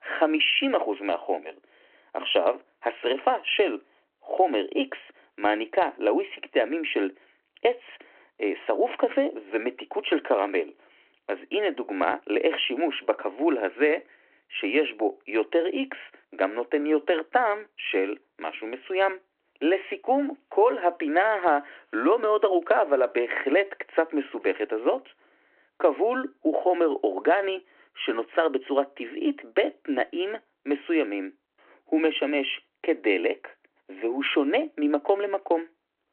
50% מהחומר. עכשיו, השרפה של חומר X מעניקה לוויסיק טעמים של עץ שרוף כזה ומתיקות של קרמל. אז הנה דוגמה לאיך שימוש בכבול הזה שיש בו יותר X גם נותן יותר טעם של משהו מסוים. לסיכום, כל הפינה הלא מאוד ארוכה אבל בהחלט קצת מסובכת הזאת, כבול הוא חומר אורגני שנוצר בצורה טבעית בתנאים מסוימים. הוא משמש כדלק והוא שונה ממקום למקום.